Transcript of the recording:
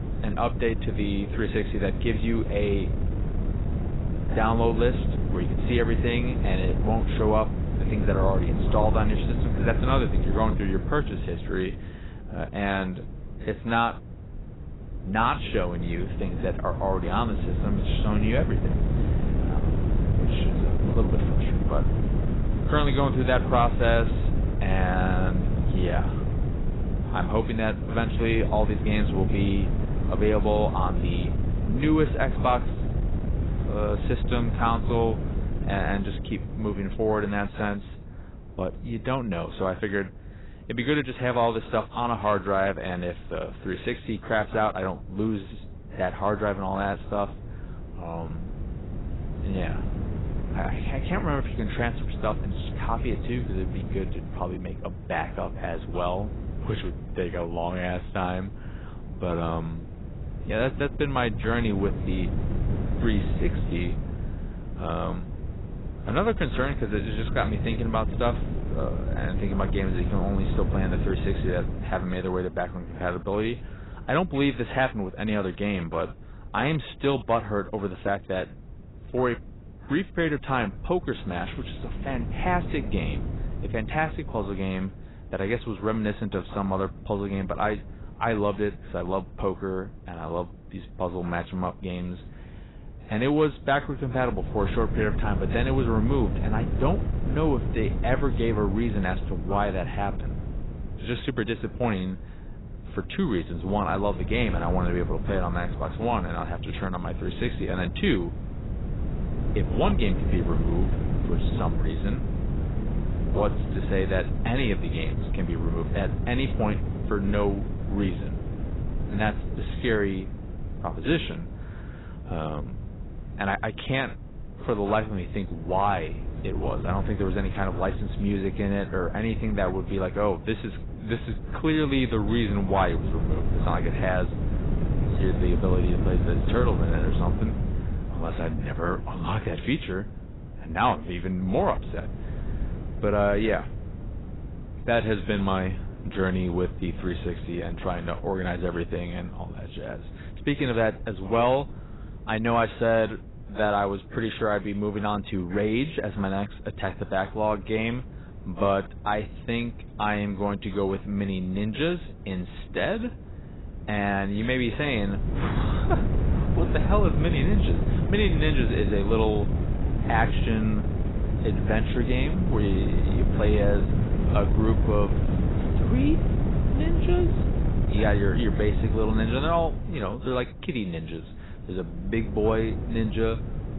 an update to the 360 that gives you a download list where you can see everything and it won't show up. The things that are already installed on your system, because that's another thing. You're going through your purchase history, uh, and it's not not showing you things that are already on the system. It's showing you everything, um, which is a, a little bit frustrating. But currently, going through that process, and yeah, I'm hoping that eventually all these games will be available on the newest Xbox uh, system console and just keep moving forward in that sense but you don't know so i figured it'd be good to just have all this stuff on a hard drive and if the 360 craps out i don't lose that hard drive and all that stuff um and yeah i i can't remember if you can transfer stuff and just copy it too because it'd be good to probably make a backup as well which would take a long ass time but um yeah that's that's been my journey with the 360 um another concern because it just got me thinking about stuff uh, and thinking about games that you can only still play on the 360 that haven't made their way to backward compatibility i don't believe this happened with any other game but i am still butthurt over the fact that for a brief period of time poker smash which is a fantastic game a fantastic puzzle game that i guess was reminiscent of some other puzzle game but i, I loved it because i love poker and i love these puzzle match-em-up games and it was backward compatible for a short period of time, but then it was removed. And I don't know if they ever gave a reason as to why that happened. It's just super disappointing for two reasons. One, I love the game and I wanted to be able to play it on my Xbox One and not have to turn on my 360. And then two, if one game can be removed for some reason, what's to say that any of the games can be removed at any point for no reason? And that's a scary proposition. Um,. And I, I can't for the life of me think why it was. I don't think there was any kind of licensed music in it or anything that would be like, oh, this is this is clearly the reason why it was removed. It's not like it has the ability to place the turtles in it or something, unless I'd never unlocked that feature. And now I'm even more upset. But uh, yeah, that has been my journey with the 360 and trying to organize everything and all that jazz. Speaking of that, as well, I know I said. That I was pretty sure I'd be moving on to Rage as my next Attack the Backlog game, but I think I am going to go with Mini Ninjas instead. And you may be saying, What the hell is Mini Ninjas? Mini Ninjas is a little action adventure game where you play as a group of three ninjas. You got your, your basic little ninja, and they're all, you know, they're like kitty ninjas. There's a big boy ninja,